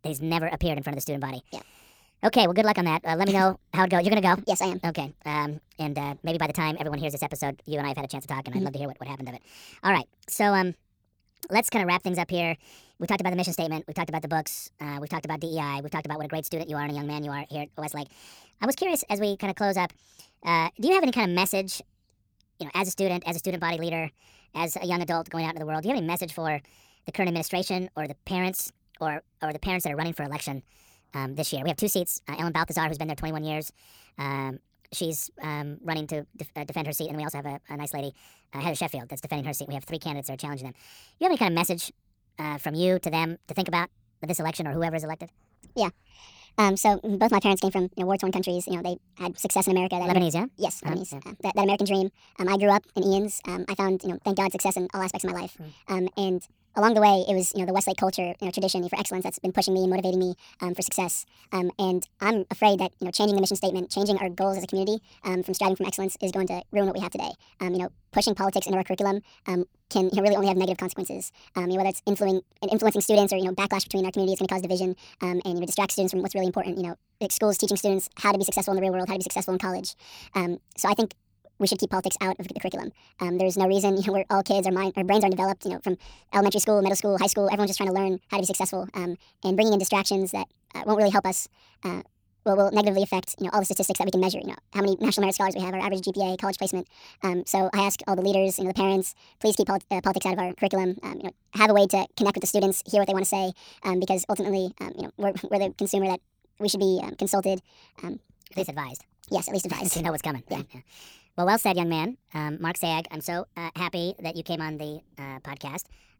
that he's never appeared in front of the student body. Yeah. Okay. Well. Good luck on that. Uh, let me know how it goes. You're gonna go. Yes, I am. Okay. Um, and uh, maybe by the time everyone hears this episode, you and I have had a chance to talk and I'd mm-hmm. love to hear what, what happened of it. All right. So um, let's kind of wrap things up here. We've talked about the mission statement. We've talked about the books. Uh, we've talked about DEI. We've talked about what a great student you are and a young man you are here at Westlake. I was curious as we kind of close up, uh, do you have any kind of message, you know, as a student, as a student body leader – as a young adult going out into the world, do you have any message for the current administration or the parents, or or the parents that are running for election um, this year? We have two seats: uh, Ellen Balthazar, who's been there twenty-one years, um, she's um, running to def- uh, defend her seat, and we also have a, a nice lady, uh, Heather Sheffield, that's defending her seat. We have three candidates that are challenging them. You have any kind of message? Uh, from you to them to think about this election or whoever is elected. Yeah. Um, so both my parents came from you know war torn countries. You know they had success in America. That Lebanese, Ameri- yeah. Yes, Lebanese. Uh-huh. Yeah. Uh, that, that American dream. Um, I grew up in Ian's. Um, I found you know thank God success in all aspects of my life, mm. um, and. Along the way, it was you know the Westlake culture, you know, tradition for excellence that's been pushing me and motivating me um, for success, um, and I'm afraid that you know changing the mission statement, changing our goals as a community um, from striving for excellence is going to ruin what we have today. Um, you know, pushing politics into our curriculum um, can you know really only have negative consequences. Um, you know, whether it's influencing. And influencing students, or you know, backlash between our community is going to cause division, um, and you know, distract students from what's really important. You know, like schools teaching students how to be successful in the real world, how to be successful in college. Um, so I think we should keep politics out of the curriculum. Um, there's no reason, you know, we're all kids; our mind, our brains aren't developed. You know, from elementary school, middle school, high school, everyone's just trying to learn how to be successful, um, and bringing in distractions that. Uh, won't really help us, uh, will, will negatively affect, you know, all the statistics that we can measure, you know, how many National Merit Scholars we have, our average GPA, college placement. Um, so I ask all the leaders, you know, the parents, please keep polit- uh, politics out of our curriculum, um, you know, have a way to connect with the students, hear what they want to say, um, because ultimately, um, you know, we're, we're the consumer that we should be um, consulted. Um, At least and- advised. Yes, at least advised. so you know what's coming. Yeah. Right? yeah. Well, well said, young man. Um, Mark Saag, I'm so uh, happy that you came on the uh, podcast.